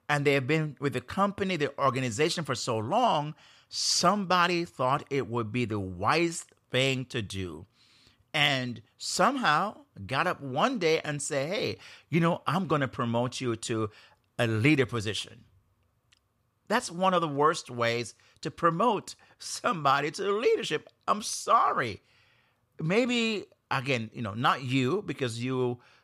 and they have been with the company, the organization for so long, somebody thought it would be the wise Thing to do, and somehow got up one day and said, "Hey, you know, I'm going to promote you to a leader position." That's one of the worst ways to promote somebody to leadership. I'm sorry. Maybe again, you know, not you because you